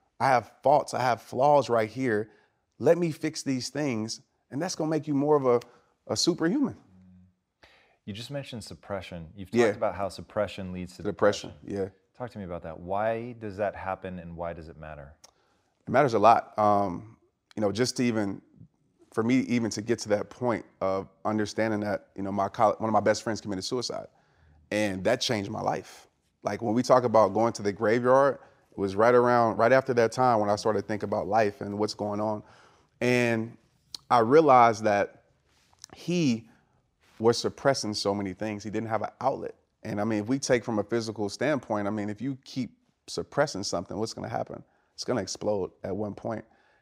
I have faults, I have flaws right here. Let me fix these things. And that's gonna make you more of a, a, superhuman. You just mentioned suppression. You've talked yeah. about how suppression leads to depression. depression. Yeah, talk to me about that. Why does that happen, and why does it matter? It matters a lot. Um, you know, just to even for me, even to get to that point of understanding that, you know, my college, one of my best friends committed suicide, and that changed my life. Like when we talk about going to the graveyard, it was right around right after that time when I started to think about life and what's going on, and I realized that he was suppressing so many things. He didn't have an outlet. And I mean, if we take from a physical standpoint, I mean, if you keep suppressing something, what's going to happen? It's going to explode at one point.